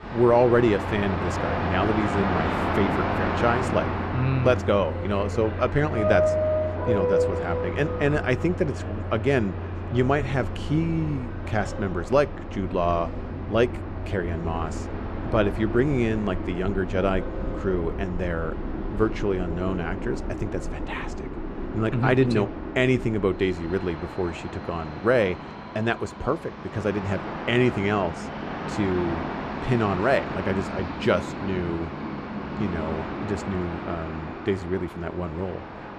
We're already a fan of this guy now that he's in my favorite franchise, like mm. let's go. you know, so apparently that's you know that's what's happening and And I think that it's again, you might have key cast members like Jude Law, like Carrie and Moss. But if you're bringing in like the younger Jedi crew and their virtually unknown actors, I think that's fantastic. You know like mm-hmm, I didn't too. know anything about Daisy Ridley before she took on Ray, and that was perfect because I didn't have anything else to pin on Ray. Like I just, I just knew, you know, just knew, um, Daisy Ridley from that one role. Um,